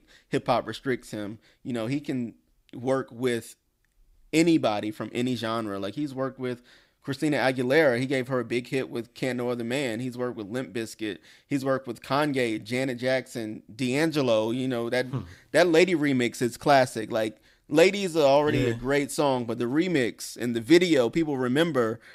hip hop restricts him. You know, he can work with anybody from any genre. Like he's worked with. Christina Aguilera, he gave her a big hit with Can't No the Man. He's worked with Limp Biscuit. He's worked with Kanye, Janet Jackson, D'Angelo. You know, that, hmm. that lady remix is classic. Like ladies are already yeah. a great song, but the remix and the video people remember